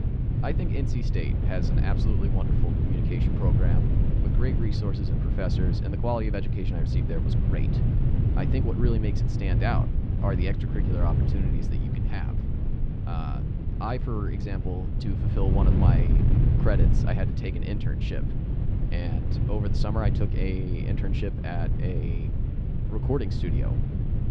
i think nc state has an absolutely wonderful communication program with great resources and professors and the quality of education i received there was great i think what really makes it stand out are the extracurricular opportunities that you can have uh, i for example to fulfill one of my credits i had to take an internship and over the summer i took a internship at a recording studio